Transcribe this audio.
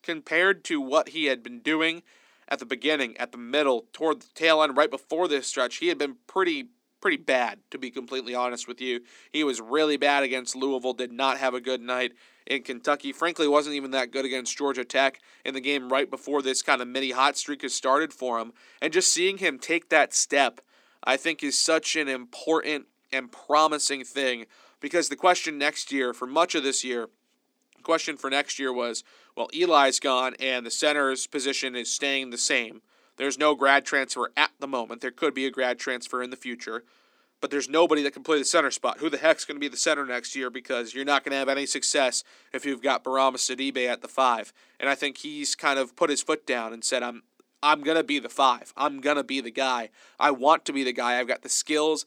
compared to what he had been doing at the beginning, at the middle, toward the tail end, right before this stretch. He had been pretty, pretty bad, to be completely honest with you. He was really bad against Louisville, did not have a good night in Kentucky. Frankly, wasn't even that good against Georgia Tech in the game right before this kind of mini hot streak has started for him. And just seeing him take that step. I think is such an important and promising thing because the question next year for much of this year, the question for next year was, well, Eli's gone and the center's position is staying the same. There's no grad transfer at the moment. There could be a grad transfer in the future, but there's nobody that can play the center spot. Who the heck's going to be the center next year? Because you're not going to have any success if you've got Barama Sidibe at the five. And I think he's kind of put his foot down and said, I'm I'm going to be the five. I'm going to be the guy. I want to be the guy. I've got the skills,